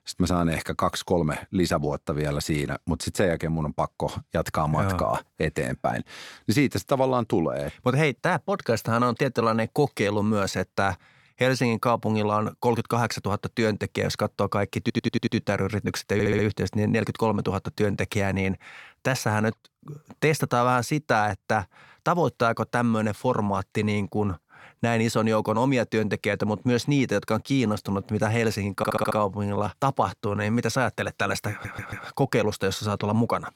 sitten mä saan ehkä kaksi, kolme lisävuotta vielä siinä, mutta sitten sen jälkeen mun on pakko jatkaa matkaa Joo. eteenpäin. Niin siitä se tavallaan tulee. Mutta hei, tämä podcasthan on tietynlainen kokeilu myös, että Helsingin kaupungilla on 38 000 työntekijää, jos katsoo kaikki tytäryritykset ja yhteyst, niin 43 000 työntekijää, niin tässähän nyt testataan vähän sitä, että tavoittaako tämmöinen formaatti niin kuin näin ison joukon omia työntekijöitä, mutta myös niitä, jotka on kiinnostunut, mitä Helsingin kaupungilla tapahtuu, niin mitä sä ajattelet tällaista kokeilusta, jossa saat olla mukana?